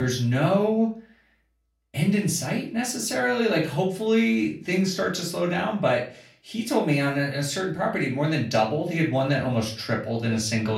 no end in sight necessarily. Like, hopefully things start to slow down, but. He told me on a a certain property more than doubled. He had one that almost tripled in a